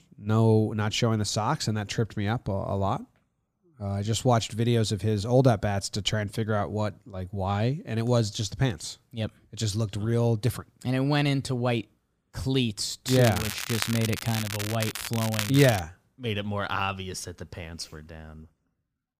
no not showing the socks, and that tripped me up a, a lot. Uh, I just watched videos of his old at bats to try and figure out what like why, and it was just the pants. Yep, it just looked real different, and it went into white cleats too, yeah. which just made it kind of a white flowing. Yeah, made it more obvious that the pants were down.